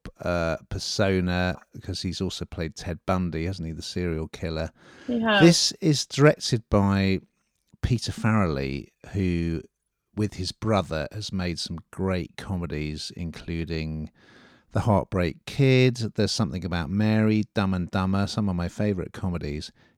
uh, persona because he's also played Ted Bundy, hasn't he, the serial killer? Yeah. This is directed by Peter Farrelly, who. With his brother, has made some great comedies, including The Heartbreak Kid. There's something about Mary, Dumb and Dumber. Some of my favourite comedies.